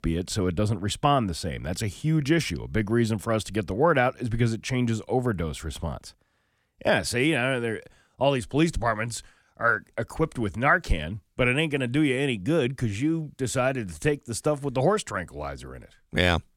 so it doesn't respond the same. That's a huge issue. A big reason for us to get the word out is because it changes overdose response. Yeah. See, you know, all these police departments are equipped with Narcan, but it ain't going to do you any good because you decided to take the stuff with the horse tranquilizer in it. Yeah.